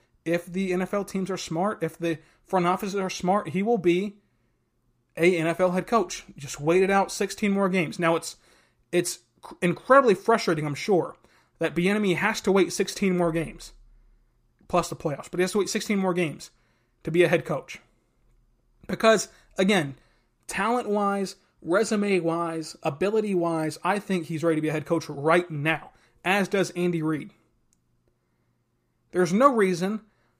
If the NFL teams are smart, if the front offices are smart, he will be a NFL head coach. Just wait it out sixteen more games. Now it's it's incredibly frustrating, I'm sure, that enemy has to wait 16 more games, plus the playoffs, but he has to wait 16 more games to be a head coach. Because again, talent wise, resume wise, ability wise, I think he's ready to be a head coach right now, as does Andy Reid. There's no reason